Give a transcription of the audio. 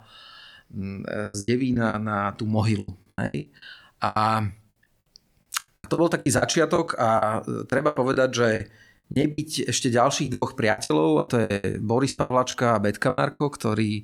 z Devína na tú mohylu. A, a, to bol taký začiatok a treba povedať, že nebyť ešte ďalších dvoch priateľov a to je Boris Pavlačka a Betka Marko, ktorí